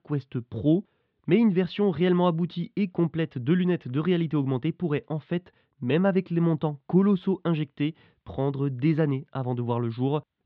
Quest Pro. Mais une version réellement aboutie et complète de lunettes de réalité augmentée pourrait en fait, même avec les montants colossaux injectés, prendre des années avant de voir le jour.